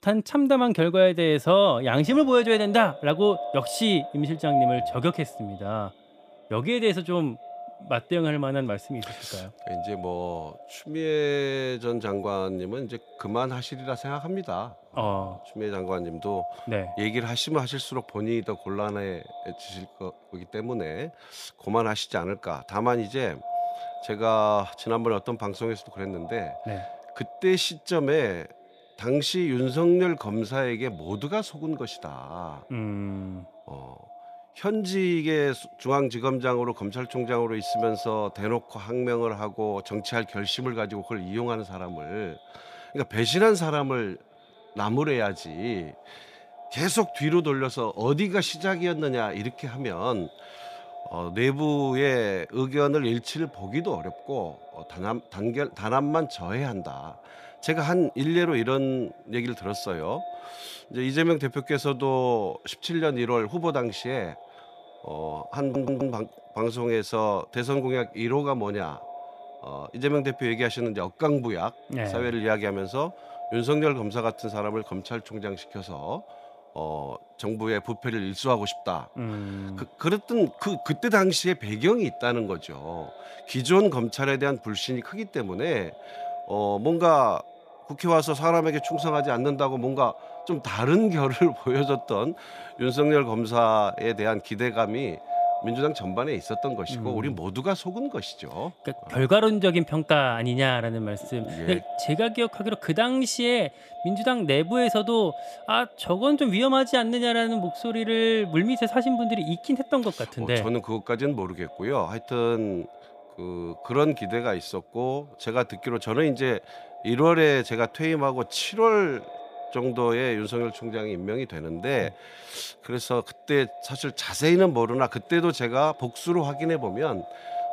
참담한 결과에 대해서 양심을 보여줘야 된다라고 역시 임 실장님을 저격했습니다. 여기에 대해서 좀 맞대응할 만한 말씀이 있으실까요? 이제 뭐 추미애 전 장관님은 이제 그만 하시리라 생각합니다. 어... 추미애 장관님도 네. 얘기를 하시면 하실수록 본인이 더 곤란해지실 거기 때문에 그만 하시지 않을까. 다만 이제. 제가 지난번에 어떤 방송에서도 그랬는데 네. 그때 시점에 당시 윤석열 검사에게 모두가 속은 것이다. 음. 어, 현직의 중앙지검장으로 검찰총장으로 있으면서 대놓고 항명을 하고 정치할 결심을 가지고 그걸 이용하는 사람을 그러니까 배신한 사람을 나무래야지 계속 뒤로 돌려서 어디가 시작이었느냐 이렇게 하면 어 내부의 의견을 일치를 보기도 어렵고 단단결 단합, 단합만 저해한다. 제가 한 일례로 이런 얘기를 들었어요. 이제 이재명 대표께서도 17년 1월 후보 당시에 어한 방송에서 대선 공약 1호가 뭐냐? 어 이재명 대표 얘기하시는 역강부약 사회를 네. 이야기하면서 윤석열 검사 같은 사람을 검찰총장 시켜서 어, 정부의 부패를 일수하고 싶다. 음. 그, 그랬던 그, 그때 당시에 배경이 있다는 거죠. 기존 검찰에 대한 불신이 크기 때문에, 어, 뭔가 국회 와서 사람에게 충성하지 않는다고 뭔가 좀 다른 결을 보여줬던 윤석열 검사에 대한 기대감이 민주당 전반에 있었던 것이고 우리 모두가 속은 것이죠. 그러니까 결과론적인 평가 아니냐라는 말씀. 예. 제가 기억하기로 그 당시에 민주당 내부에서도 아, 저건 좀 위험하지 않느냐라는 목소리를 물밑에 사신 분들이 있긴 했던 것 같은데. 어, 저는 그것까지는 모르겠고요. 하여튼 그 그런 기대가 있었고 제가 듣기로 저는 이제 1월에 제가 퇴임하고 7월 정도의 윤석열 총장이 임명이 되는데 음. 그래서 그때 사실 자세히는 모르나 그때도 제가 복수로 확인해 보면